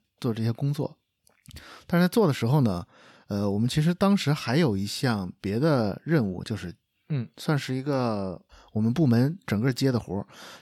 ，做这些工作。但是在做的时候呢，呃，我们其实当时还有一项别的任务，就是，嗯，算是一个我们部门整个接的活儿